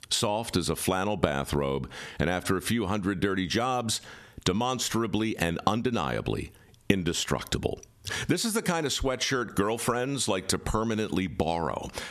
soft as a flannel bathrobe, and after a few hundred dirty jobs, demonstrably and undeniably indestructible. This is the kind of sweatshirt girlfriends like to permanently borrow,